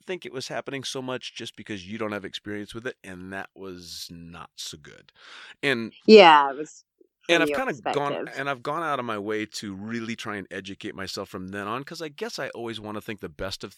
think it was happening so much just because you don't have experience with it and that was not so good and yeah it was and i've kind of gone and i've gone out of my way to really try and educate myself from then on because i guess i always want to think the best of